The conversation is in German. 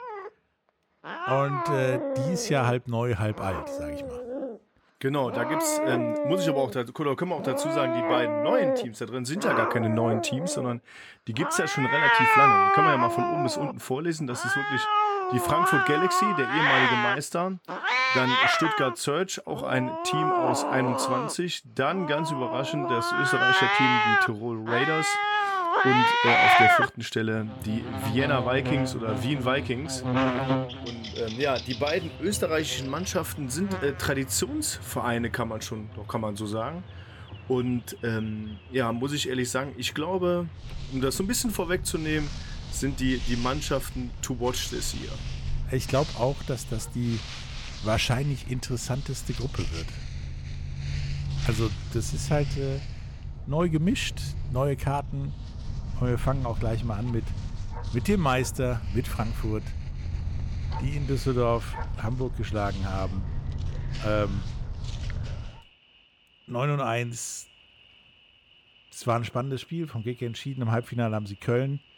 Und äh, die ist ja halb neu, halb alt, sage ich mal. Genau, da gibt es, ähm, muss ich aber auch, oder können wir auch dazu sagen, die beiden neuen Teams da drin sind ja gar keine neuen Teams, sondern die gibt es ja schon relativ lange. Da können wir ja mal von oben bis unten vorlesen. Das ist wirklich die Frankfurt Galaxy, der ehemalige Meister. Dann Stuttgart Search, auch ein Team aus 21. Dann ganz überraschend das österreichische Team, die Tirol Raiders. Und äh, auf der vierten Stelle die Vienna Vikings oder Wien Vikings. Und ähm, ja, die beiden österreichischen Mannschaften sind äh, Traditionsvereine, kann man schon, doch kann man so sagen. Und ähm, ja, muss ich ehrlich sagen, ich glaube, um das so ein bisschen vorwegzunehmen, sind die die Mannschaften to watch this year. Ich glaube auch, dass das die wahrscheinlich interessanteste Gruppe wird. Also das ist halt äh, neu gemischt, neue Karten. Und wir fangen auch gleich mal an mit mit dem Meister, mit Frankfurt. Die in Düsseldorf Hamburg geschlagen haben. Ähm, 9 und 1. Das war ein spannendes Spiel. Vom Gegner entschieden. Im Halbfinale haben sie Köln.